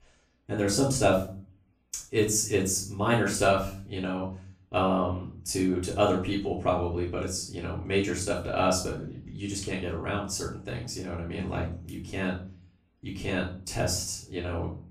and there's some stuff it's it's minor stuff you know um to to other people probably but it's you know major stuff to us but you just can't get around certain things you know what i mean mm-hmm. like you can't you can't test, you know,